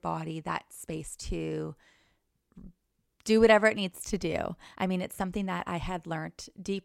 body that space to do whatever it needs to do. I mean it's something that I had learned